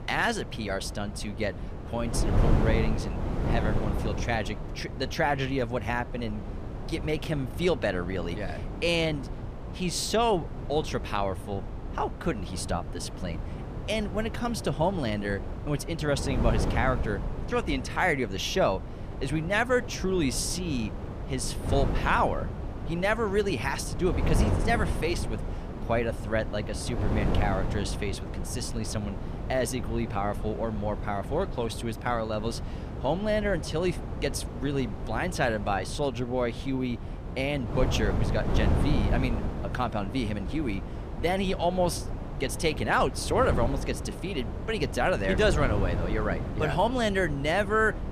as a PR stunt to get. Points and approval ratings, and have everyone feel tragic tr- the tragedy of what happened and get make him feel better, really. Yeah, and he's so ultra powerful. How couldn't he stop this plane? And when it comes to Homelander, and what's interesting about his character throughout the entirety of the show is we never truly see his full power, he never really has to do it because he's never faced with. Quite a threat, like a Superman character is faced with consistently someone as equally powerful or more powerful or close to his power levels. Homelander, until he gets really blindsided by Soldier Boy, Huey, and Butcher, who's got Gen V, I mean, a compound V, him and Huey, then he almost gets taken out, sort of, almost gets defeated, but he gets out of there. He does run away, though, you're right. Yeah. But Homelander never